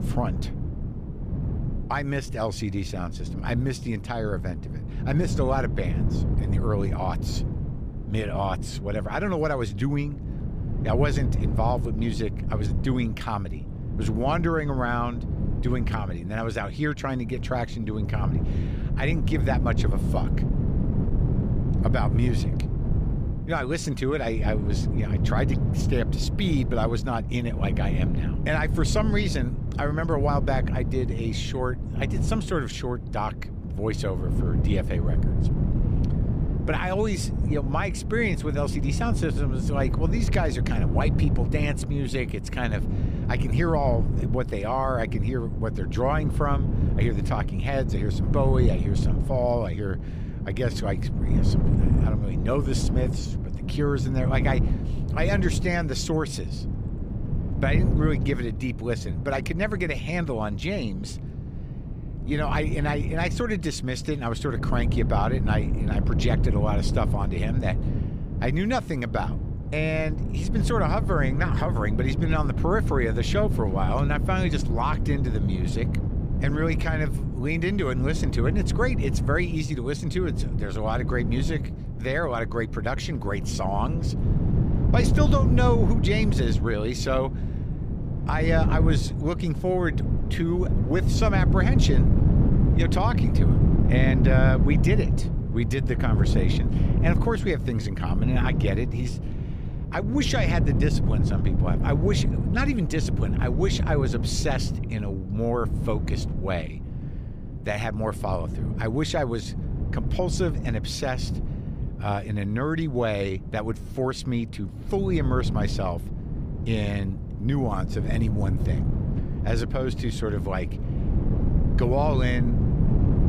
I missed LCD Sound System. I missed the entire event of it. I missed a lot of bands in the early aughts, mid aughts, whatever. I don't know what I was doing. I wasn't involved with music. I wasn't doing comedy. I was wandering around doing comedy. And then I was out here trying to get traction doing comedy. I didn't give that much of a fuck about music. You know, I listened to it. I, I was, you know, I tried to stay up to speed, but I was not in it like I am now. And I for some reason, I remember a while back I did a short I did some sort of short doc voiceover for DFA Records. But I always you know, my experience with L C D sound systems is like, well, these guys are kind of white people, dance music. It's kind of I can hear all what they are, I can hear what they're drawing from, I hear the talking heads, I hear some bowie, I hear some fall, I hear I guess like you know, some I don't really know the Smiths, but the Cure's in there. Like I, I understand the sources, but I didn't really give it a deep listen. But I could never get a handle on James. You know I and I and I sort of dismissed it, and I was sort of cranky about it, and I and I projected a lot of stuff onto him that I knew nothing about, and he's been sort of hovering—not hovering, but he's been on the periphery of the show for a while—and I finally just locked into the music. And really kind of leaned into it and listened to it. and it's great. It's very easy to listen to. it's there's a lot of great music there, a lot of great production, great songs. but I still don't know who James is, really. so i uh, I was looking forward to with some apprehension, you know talking to him and uh, we did it. We did the conversation and of course, we have things in common, and I get it. he's i wish i had the discipline some people have. i wish not even discipline, i wish i was obsessed in a more focused way, that had more follow-through. i wish i was compulsive and obsessed uh, in a nerdy way that would force me to fully immerse myself in nuance of any one thing, as opposed to sort of like go all in,